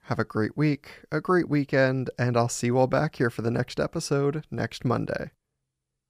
Have a great week, a great weekend, and I'll see you all back here for the next episode next Monday.